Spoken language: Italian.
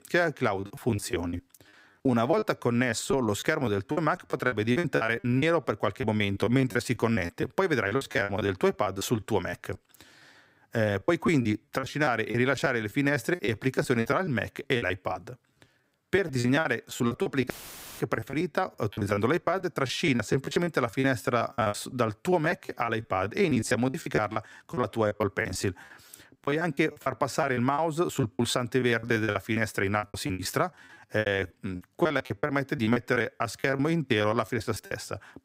che il cloud funzioni. Una volta connesso lo schermo del tuo Mac potrebbe diventare nero per qualche momento mentre si connette. Poi vedrai lo schermo del tuo iPad sul tuo Mac. Eh, puoi quindi trascinare e rilasciare le finestre e applicazioni tra il Mac e l'iPad. Per disegnare sulla tua applicazione preferita utilizzando l'iPad, trascina semplicemente la finestra eh, dal tuo Mac all'iPad e inizia a modificarla con la tua Apple Pencil. Puoi anche far passare il mouse sul pulsante verde della finestra in alto a sinistra, eh, quella che permette di mettere a schermo intero la finestra stessa.